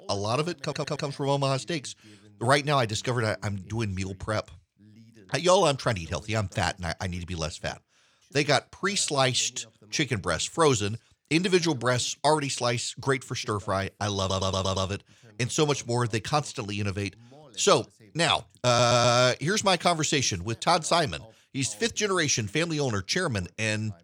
a lot of it comes from omaha steaks Right now, I discovered I'm doing meal prep. Y'all, I'm trying to eat healthy. I'm fat and I need to be less fat. They got pre sliced chicken breasts, frozen individual breasts, already sliced, great for stir fry. I love it. And so much more. They constantly innovate. So now, uh, here's my conversation with Todd Simon. He's fifth generation family owner, chairman, and